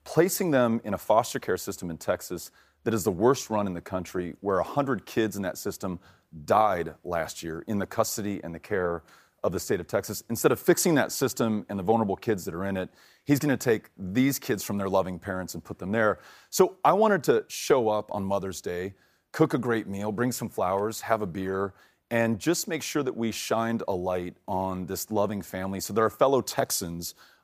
Placing them in a foster care system in Texas that is the worst run in the country, where 100 kids in that system died last year in the custody and the care of the state of Texas. Instead of fixing that system and the vulnerable kids that are in it, he's going to take these kids from their loving parents and put them there. So I wanted to show up on Mother's Day, cook a great meal, bring some flowers, have a beer, and just make sure that we shined a light on this loving family so there are fellow Texans.